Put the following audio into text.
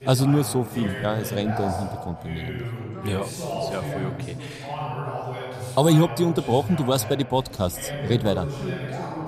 Also nur so viel. Ja, es rennt da im Hintergrund bei mir nämlich. Ja, ist ja voll okay. Aber ich habe dich unterbrochen. Du warst bei den Podcasts. Red weiter.